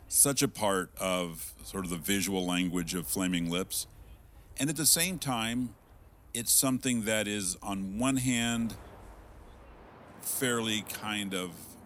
such a part of sort of the visual language of flaming lips and at the same time, it's something that is on one hand fairly kind of